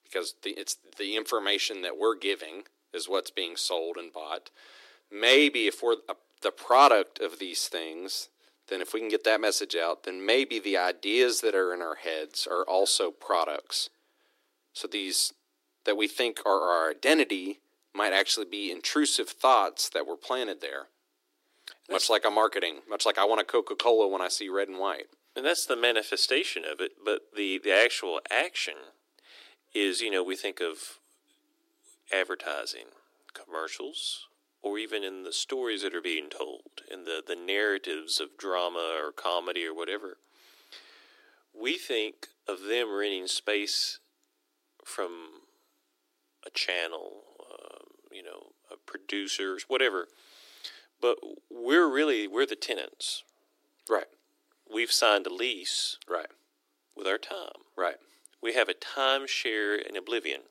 because the it's the information that we're giving is what's being sold and bought. Maybe if we're a the product of these things, then if we can get that message out, then maybe the ideas that are in our heads are also products. So these that we think are our identity might actually be intrusive thoughts that were planted there, that's, much like a marketing, much like I want a Coca Cola when I see red and white. And that's the manifestation of it. But the, the actual action is, you know, we think of advertising, commercials. Or even in the stories that are being told, in the the narratives of drama or comedy or whatever, we think of them renting space from a channel, um, you know, producers, whatever. But we're really we're the tenants, right? We've signed a lease, right, with our time, right? We have a timeshare in oblivion,